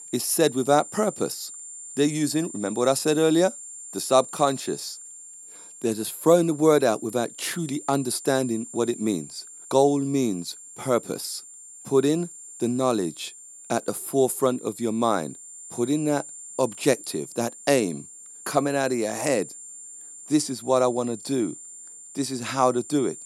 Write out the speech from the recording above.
is said without purpose. They're using, remember what I said earlier? The subconscious. They're just throwing the word out without truly understanding what it means. Goal means purpose. Put in the knowledge at the forefront of your mind, put in that objective, that aim. Coming out of your head. This is what I want to do. This is how to do it.